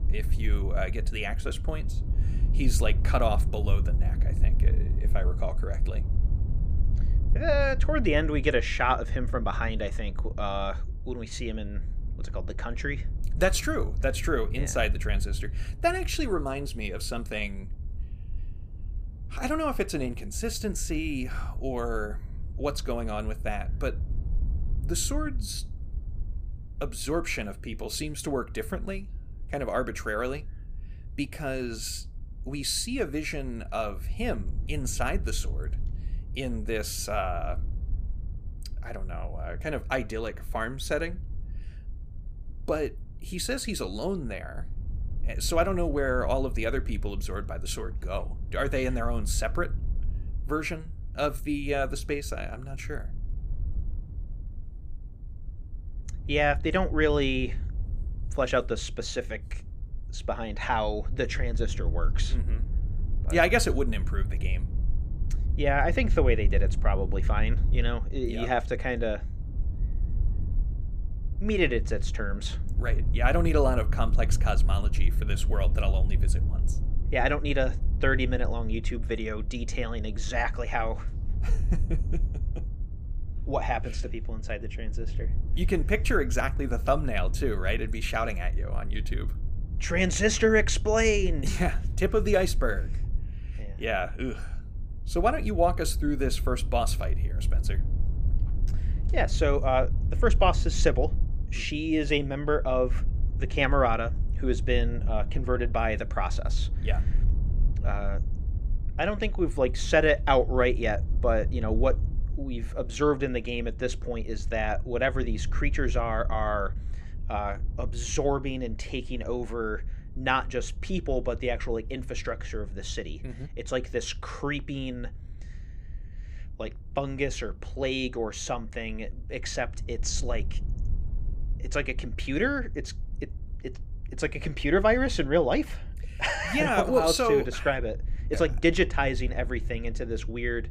If you uh, get to the access points, he's like cut off below the neck, I think, if I recall correctly. Uh, toward the end, we get a shot of him from behind, I think, uh, when we see him in, what's it called, the country. That's true. That's true. Inside yeah. the transistor. That actually reminds me of something. I don't know if it's an inconsistency or what's going on with that, but the sword's absorption of people seems to work differently. Kind of arbitrarily, because we see a vision of him inside the sword, in this—I uh, don't know—kind uh, of idyllic farm setting. But he says he's alone there, so I don't know where all of the other people absorbed by the sword go. Are they in their own separate version of the uh, the space? I, I'm not sure. Yeah, they don't really flesh out the specific behind how the transistor works mm-hmm. yeah i guess it wouldn't improve the game yeah i think the way they did it's probably fine you know yeah. you have to kind of meet it at it's, its terms right yeah i don't need a lot of complex cosmology for this world that i'll only visit once yeah i don't need a 30 minute long youtube video detailing exactly how what happens to people inside the transistor you can picture exactly the thumbnail too right it'd be shouting at you on youtube transistor explained! Yeah, tip of the iceberg yeah, yeah. Ugh. so why don't you walk us through this first boss fight here spencer yeah so uh, the first boss is sybil mm-hmm. she is a member of the camarada who has been uh, converted by the process yeah uh, i don't think we've like said it out right yet but you know what we've observed in the game at this point is that whatever these creatures are are uh, absorbing and taking over not just people but the actual like, infrastructure of the city. Mm-hmm. It's like this creeping like fungus or plague or something, except it's like it's like a computer. It's it it's it's like a computer virus in real life. Yeah know well, how so... to describe it. It's yeah. like digitizing everything into this weird